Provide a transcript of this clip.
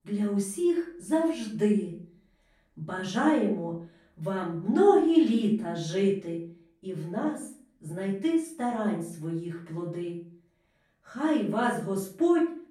для усіх завжди, бажаємо вам многі літа жити і в нас знайти старань своїх плоди. Хай вас Господь